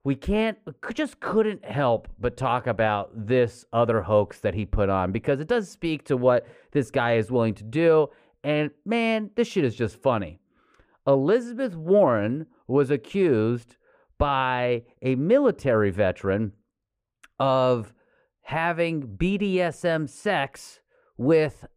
we can't just couldn't help but talk about this other hoax that he put on because it does speak to what this guy is willing to do. And man, this shit is just funny. Elizabeth Warren. Was accused by a military veteran of having BDSM sex with